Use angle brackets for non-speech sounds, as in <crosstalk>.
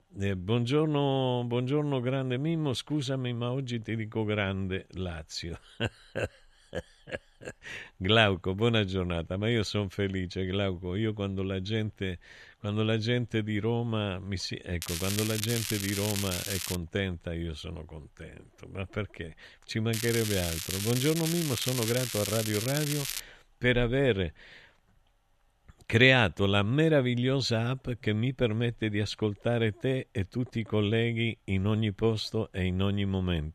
eh, buongiorno, buongiorno grande Mimmo, Scusami, ma oggi ti dico Grande Lazio. <ride> Glauco, buona giornata, ma io sono felice Glauco, io quando la gente, quando la gente di Roma... Mi si... ecco, quando la gente di Roma è contenta, io sono contento, ma perché? Ci mancherebbe altro. Buongiorno Mimo, sono grato a Radio Radio per aver creato la meravigliosa app che mi permette di ascoltare te e tutti i colleghi in ogni posto e in ogni